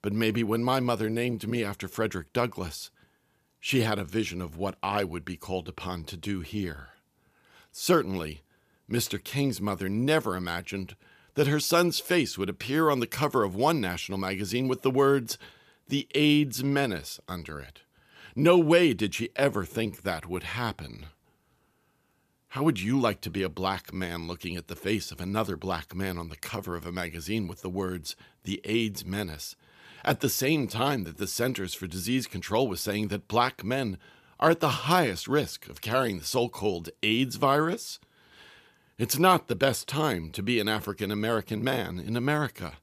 But maybe when my mother named me after Frederick Douglass, she had a vision of what I would be called upon to do here. Certainly, Mr. King's mother never imagined that her son's face would appear on the cover of one national magazine with the words, The AIDS Menace, under it. No way did she ever think that would happen. How would you like to be a black man looking at the face of another black man on the cover of a magazine with the words, the AIDS menace, at the same time that the Centers for Disease Control was saying that black men are at the highest risk of carrying the so called AIDS virus? It's not the best time to be an African American man in America.